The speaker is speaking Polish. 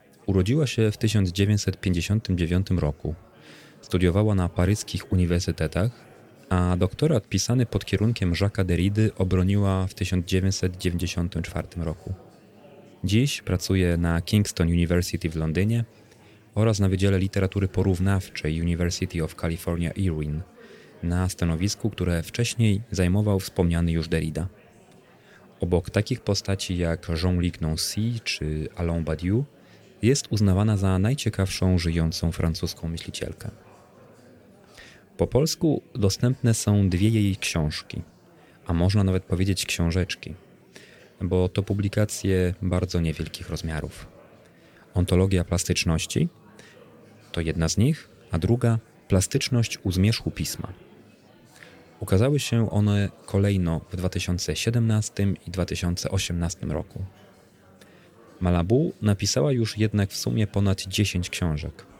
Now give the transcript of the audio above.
urodziła się w 1959 roku. Studiowała na paryskich uniwersytetach, a doktorat pisany pod kierunkiem Jacques'a Derrida obroniła w 1994 roku. Dziś pracuje na Kingston University w Londynie oraz na Wydziale Literatury Porównawczej University of California Irwin na stanowisku, które wcześniej zajmował wspomniany już Derrida. Obok takich postaci jak Jean-Luc Nancy czy Alain Badiou jest uznawana za najciekawszą żyjącą francuską myślicielkę. Po polsku dostępne są dwie jej książki, a można nawet powiedzieć książeczki, bo to publikacje bardzo niewielkich rozmiarów. Ontologia plastyczności to jedna z nich, a druga plastyczność uzmierzchu pisma. Ukazały się one kolejno w 2017 i 2018 roku. Malabu napisała już jednak w sumie ponad 10 książek.